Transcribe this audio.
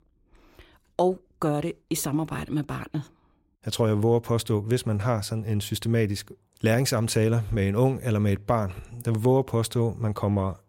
og gøre det i samarbejde med barnet. Jeg tror, jeg vover at påstå, hvis man har sådan en systematisk læringssamtale med en ung eller med et barn, der vover at påstå, at man,